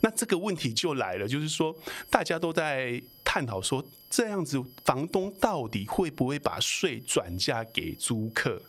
那这个问题就来了，就是说大家都在探讨说，这样子房东到底会不会把税转嫁给租客